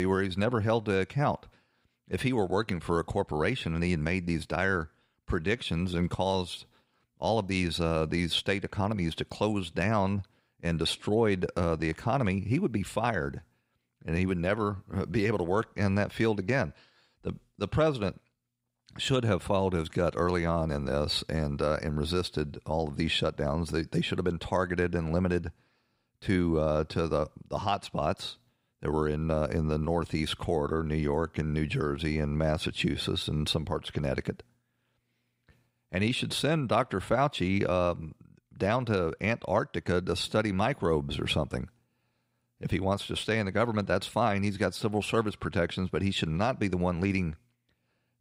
where he's never held to account. If he were working for a corporation and he had made these dire predictions and caused all of these uh, these state economies to close down. And destroyed uh, the economy, he would be fired and he would never be able to work in that field again. The The president should have followed his gut early on in this and uh, and resisted all of these shutdowns. They, they should have been targeted and limited to uh, to the, the hot spots that were in, uh, in the Northeast Corridor, New York and New Jersey and Massachusetts and some parts of Connecticut. And he should send Dr. Fauci. Um, down to Antarctica to study microbes or something. If he wants to stay in the government, that's fine. He's got civil service protections, but he should not be the one leading